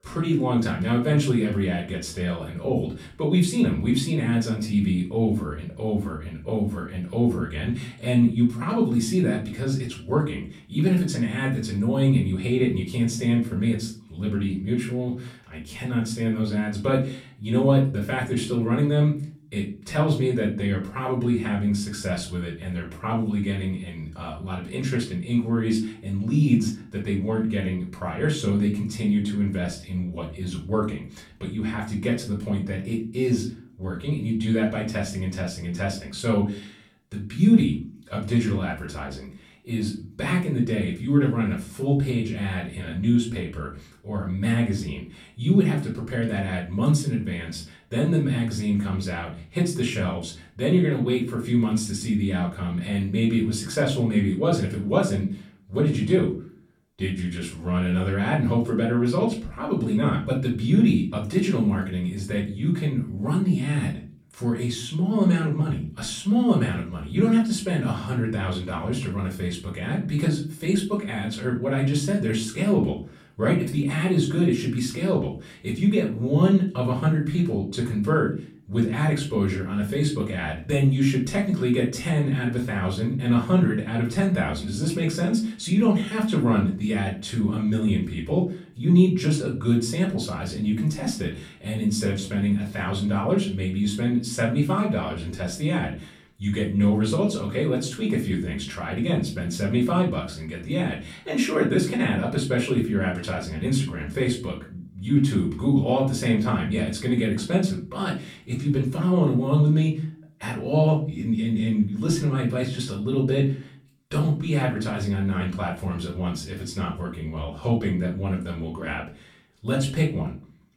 pretty long time. Now, eventually, every ad gets stale and old, but we've seen them. We've seen ads on TV over and over and over and over again. And you probably see that because it's working. Even if it's an ad that's annoying and you hate it and you can't stand, for me, it's Liberty Mutual. I cannot stand those ads. But you know what? The fact they're still running them. It tells me that they are probably having success with it and they're probably getting a uh, lot of interest and inquiries and leads that they weren't getting prior. So they continue to invest in what is working. But you have to get to the point that it is working and you do that by testing and testing and testing. So the beauty. Of digital advertising is back in the day, if you were to run a full page ad in a newspaper or a magazine, you would have to prepare that ad months in advance. Then the magazine comes out, hits the shelves. Then you're going to wait for a few months to see the outcome. And maybe it was successful, maybe it wasn't. If it wasn't, what did you do? Did you just run another ad and hope for better results? Probably not. But the beauty of digital marketing is that you can run the ad for a small amount of money a small amount of money you don't have to spend $100000 to run a facebook ad because facebook ads are what i just said they're scalable right if the ad is good it should be scalable if you get one of a hundred people to convert with ad exposure on a Facebook ad, then you should technically get 10 out of 1,000 and 100 out of 10,000. Does this make sense? So you don't have to run the ad to a million people. You need just a good sample size and you can test it. And instead of spending $1,000, maybe you spend $75 and test the ad you get no results okay let's tweak a few things try it again spend 75 bucks and get the ad and sure this can add up especially if you're advertising on instagram facebook youtube google all at the same time yeah it's going to get expensive but if you've been following along with me at all and, and, and you listen to my advice just a little bit don't be advertising on nine platforms at once if it's not working well hoping that one of them will grab let's pick one